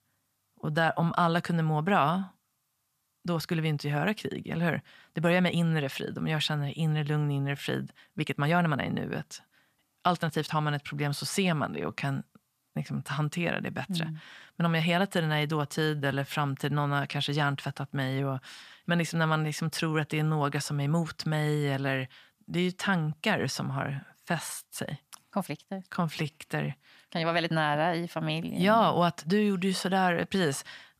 Och där Om alla kunde må bra, då skulle vi ju inte göra krig. Eller hur? Det börjar med inre frid. Om jag känner inre lugn, inre frid, vilket man gör när man är i nuet. Alternativt, har man ett problem så ser man det och kan liksom hantera det bättre. Mm. Men om jag hela tiden är i dåtid eller framtid, någon har kanske hjärntvättat mig. Och, men liksom när man liksom tror att det är några som är emot mig. eller Det är ju tankar som har fäst sig. Konflikter. Konflikter. Kan ju vara väldigt nära i familjen. Ja, och att du gjorde ju sådär. Precis,